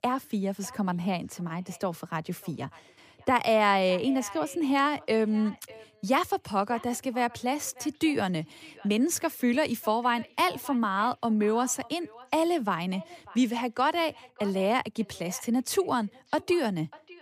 R4, for så kommer den her ind til mig. Det står for Radio 4. Der er en, der skriver sådan her. Jeg øhm, ja for pokker, der skal være plads til dyrene. Mennesker fylder i forvejen alt for meget og møver sig ind alle vegne. Vi vil have godt af at lære at give plads til naturen og dyrene,